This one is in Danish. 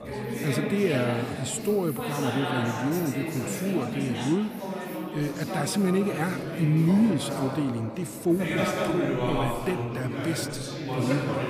Altså det er historieprogrammer, det er religion, det er kultur, det er Gud, øh, at der simpelthen ikke er i nyhedsafdelingen det fokus på at være den, der er bedst på nyheder.